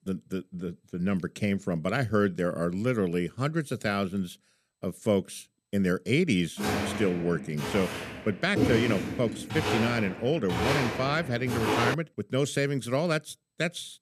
the, the, the, the number came from, but I heard there are literally hundreds of thousands of folks in their 80s still working. so but back to you know folks 59 and older, one in five heading to retirement with no savings at all that's